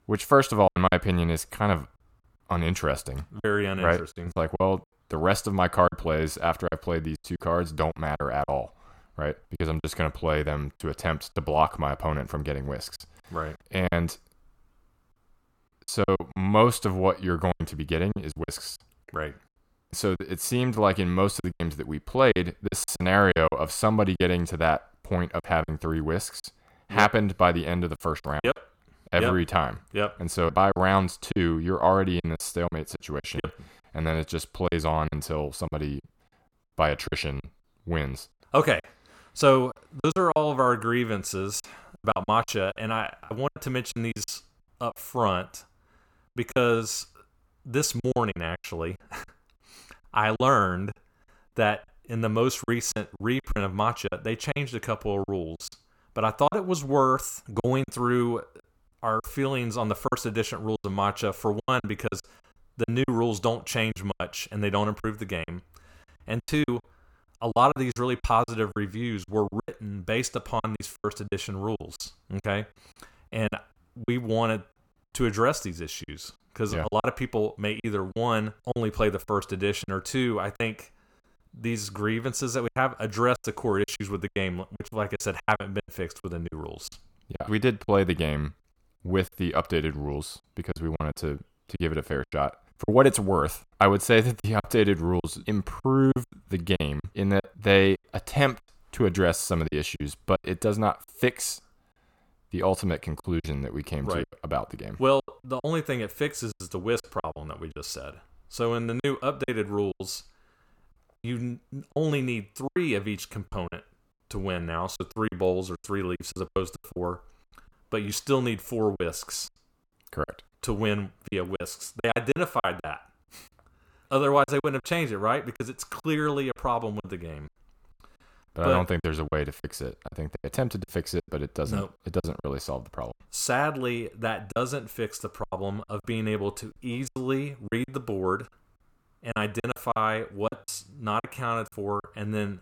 Which, first of all, in my opinion, is kind of uninteresting. Very uninteresting. Right? It's like, well, the rest of my card plays after I've played these two cards don't matter at all, right? Because I'm just going to play them to attempt to block my opponent from getting whisks, right? And so, most of what you're going to be getting is whisks, right? So, it seemed like in most of the games that we played, this scenario of somebody getting to that point of having three whisks yep. happened by the end of the first round, yep, every yep. time, yep. And so, by round two, you're already in this stalemate situation, yep. And then it just plays on until somebody by attrition wins. Okay. So those are all of our grievances about matcha. And I, I wanted to mention these up front because this morning, actually, I learned that in the most recent reprint of matcha, they changed a couple of rules. But I thought it was worth going through our feelings on the first edition rules of matcha for one, because the new rules don't change much and they don't improve the game. And two, a lot of these really positive reviews were written based upon these first edition rules, okay? And we wanted to address these issues cuz yeah. a lot of people may either one only play the first edition or two. I think these grievances that we have address the core issues with the game which like I said haven't been fixed with the new rules. Yeah. We did play the game with the updated rules because we wanted to to give it a fair shot. For what it's worth, I would say that the updated rules improve the game in that they attempt to address some of the issues, but it does not fix the ultimate conclusion that we came right. to about the game. Well, the only thing it fixes is the whisk problem that we just said. So, in the new updated rules, you n- only need three of each component to win now. So, three bowls or three leaves as opposed to four, but you still need four whisks. Correct to win via whisks they identified that otherwise they wouldn't have changed it right because it's clearly a problem with the game but, but i don't think there's a way to fix it i think they attempted to fix it but it doesn't nope. it doesn't really solve the problem sadly that doesn't fix the problem of being able to easily read the board and identify what's not accounted for and then